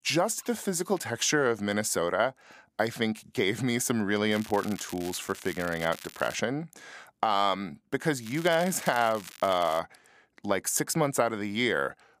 Just the physical texture of Minnesota, I think, gave me some really important tools for figuring out depression. Um, because you guys have uh, like six months out of the year